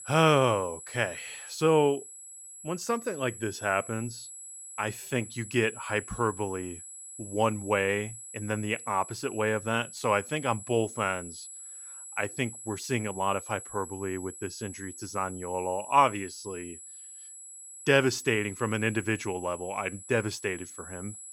okay, so when something like this happens, I think you get hyperbole one way, and then the opposite way of that. So I think on both ends, I think we're seeing a lot of hyperbole with this injury to Zaniolo. Obviously devastating from an individual level, I'm devastated for him